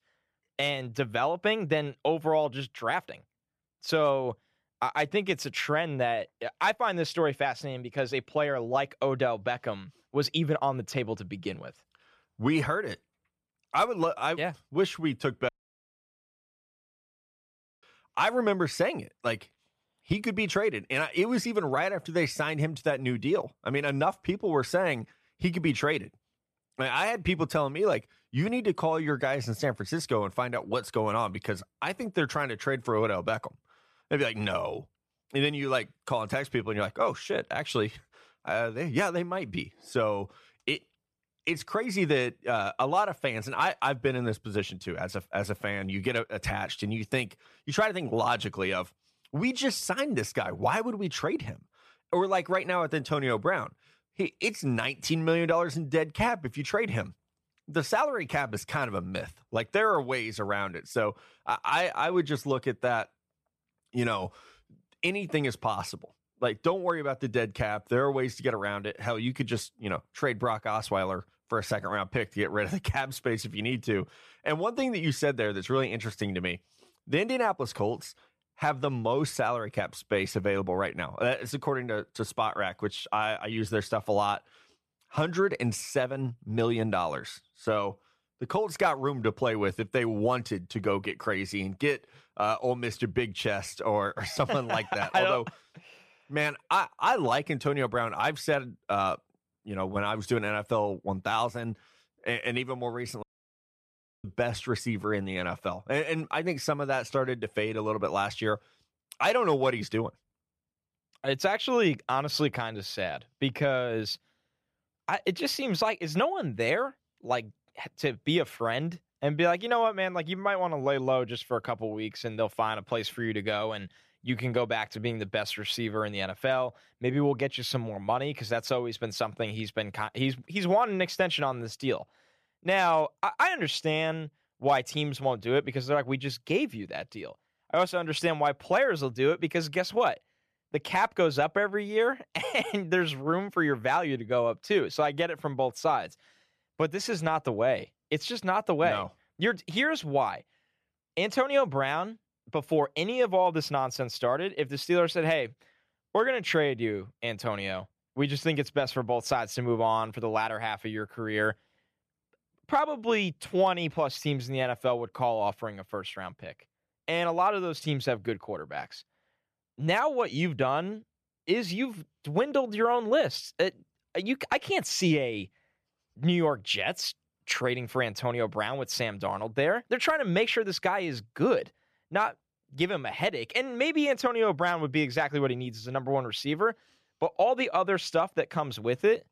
and developing than overall just drafting. So... I think it's a trend that I find this story fascinating because a player like Odell Beckham was even on the table to begin with. We heard it. I would. Lo- I yeah. wish we took better I remember saying it. Like he could be traded, and I, it was even right after they signed him to that new deal. I mean, enough people were saying he could be traded. I, mean, I had people telling me like, "You need to call your guys in San Francisco and find out what's going on because I think they're trying to trade for Odell Beckham." They'd be like no, and then you like call and text people, and you're like, oh shit, actually, uh, they, yeah, they might be. So it, it's crazy that uh, a lot of fans and I, I've been in this position too as a as a fan. You get a, attached, and you think, you try to think logically of, we just signed this guy. Why would we trade him? Or like right now with Antonio Brown, he, it's 19 million dollars in dead cap if you trade him. The salary cap is kind of a myth. Like there are ways around it. So I, I would just look at that. You know, anything is possible. Like, don't worry about the dead cap. There are ways to get around it. Hell, you could just, you know, trade Brock Osweiler for a second round pick to get rid of the cab space if you need to. And one thing that you said there that's really interesting to me the Indianapolis Colts have the most salary cap space available right now. That's according to, to Spot Rack, which I, I use their stuff a lot $107 million. So, the Colts got room to play with if they wanted to go get crazy and get uh, old Mr. Big Chest or, or something like that. I Although, don't... man, I, I like Antonio Brown. I've said, uh, you know, when I was doing NFL 1000 and, and even more recently, the best receiver in the NFL. And, and I think some of that started to fade a little bit last year. I don't know what he's doing. It's actually, honestly, kind of sad because I, it just seems like, is no one there like to be a friend and be like you know what man like you might want to lay low just for a couple weeks and they'll find a place for you to go and you can go back to being the best receiver in the nfl maybe we'll get you some more money because that's always been something he's been con- he's he's won an extension on this deal now I, I understand why teams won't do it because they're like we just gave you that deal i also understand why players will do it because guess what the cap goes up every year and there's room for your value to go up too so i get it from both sides but this is not the way. It's just not the way. No. You're, here's why Antonio Brown, before any of all this nonsense started, if the Steelers said, hey, we're going to trade you, Antonio, we just think it's best for both sides to move on for the latter half of your career, probably 20 plus teams in the NFL would call offering a first round pick. And a lot of those teams have good quarterbacks. Now, what you've done is you've dwindled your own list. It, you, I can't see a. New York Jets trading for Antonio Brown with Sam Darnold there. They're trying to make sure this guy is good, not give him a headache. And maybe Antonio Brown would be exactly what he needs as a number one receiver. But all the other stuff that comes with it,